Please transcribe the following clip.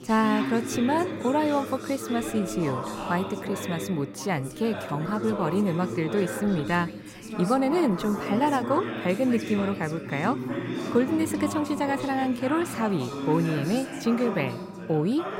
자 그렇지만 (All I Want For Christmas Is You) (White Christmas) 못지않게 경합을 벌인 음악들도 있습니다 이번에는 좀 발랄하고 밝은 느낌으로 가볼까요? 골든디스크 청취자가 사랑한 캐롤 4위, 보니엠의 징글벨 5위,